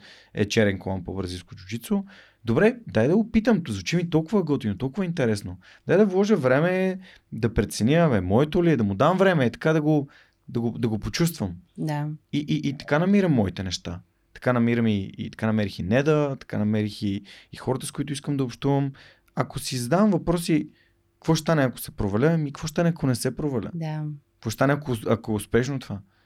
е черен клон по бразилско чучицо. Добре, дай да опитам, то звучи ми толкова готино, толкова интересно. Дай да вложа време да преценяваме, моето ли е, да му дам време и така да го, да го, да го почувствам. Да. И, и, и така намирам моите неща. Така намирам и... и така намерих и Неда, така намерих и, и хората, с които искам да общувам. Ако си задавам въпроси, какво ще стане ако се провалям и какво ще стане ако не се проваля? Да. Какво ще стане ако е успешно това?